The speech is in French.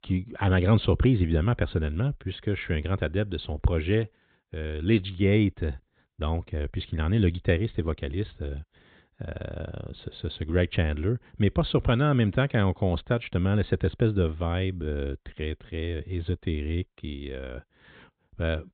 qui, à ma grande surprise évidemment personnellement, puisque je suis un grand adepte de son projet euh, Lidge Gate, donc euh, puisqu'il en est le guitariste et vocaliste, euh, euh, ce, ce, ce Greg Chandler. Mais pas surprenant en même temps quand on constate justement là, cette espèce de vibe euh, très très ésotérique et euh, euh,